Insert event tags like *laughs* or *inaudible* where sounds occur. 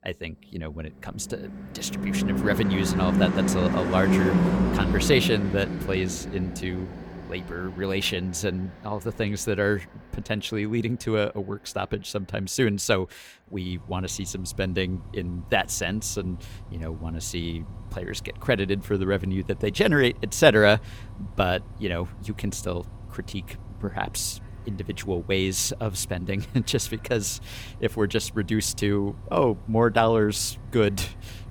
I think, you know, when it comes to distribution of revenues and all of that, that's a, a a larger conversation that plays into labor relations and all of the things that are potentially leading to a, a work stoppage sometime soon so we want to see some spending in that sense and you know want to see players get credited for the revenue that they generate etc but you know you can still critique perhaps individual ways of spending *laughs* just because if we're just reduced to oh more dollars good